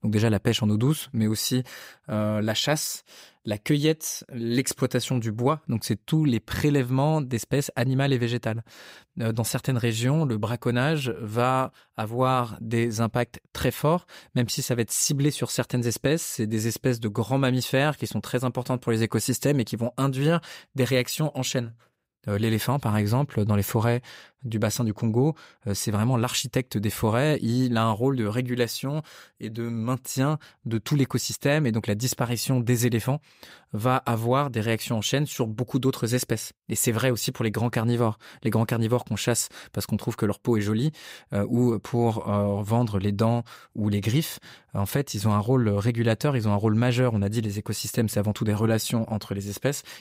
Donc déjà la pêche en eau douce, mais aussi euh, la chasse, la cueillette, l'exploitation du bois. Donc c'est tous les prélèvements d'espèces animales et végétales. Dans certaines régions, le braconnage va avoir des impacts très forts, même si ça va être ciblé sur certaines espèces. C'est des espèces de grands mammifères qui sont très importantes pour les écosystèmes et qui vont induire des réactions en chaîne l'éléphant par exemple dans les forêts du bassin du Congo c'est vraiment l'architecte des forêts il a un rôle de régulation et de maintien de tout l'écosystème et donc la disparition des éléphants va avoir des réactions en chaîne sur beaucoup d'autres espèces et c'est vrai aussi pour les grands carnivores les grands carnivores qu'on chasse parce qu'on trouve que leur peau est jolie euh, ou pour euh, vendre les dents ou les griffes en fait ils ont un rôle régulateur ils ont un rôle majeur on a dit les écosystèmes c'est avant tout des relations entre les espèces